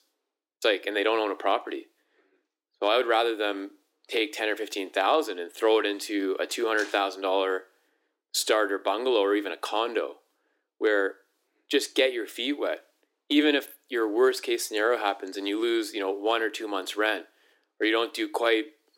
It's like, and they don't own a property. So I would rather them take 10 or 15,000 and throw it into a $200,000 starter bungalow, or even a condo where just get your feet wet. Even if your worst case scenario happens and you lose, you know, one or two months rent, or you don't do quite